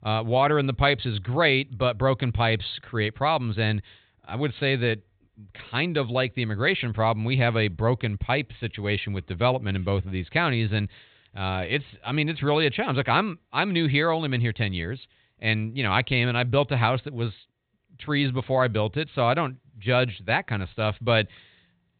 Uh, water in the pipes is great, but broken pipes create problems. And I would say that kind of like the immigration problem, we have a broken pipe situation with development in both of these counties. And uh, it's—I mean—it's really a challenge. Like I'm—I'm new here. Only been here ten years, and you know, I came and I built a house that was. Trees before I built it, so I don't judge that kind of stuff, but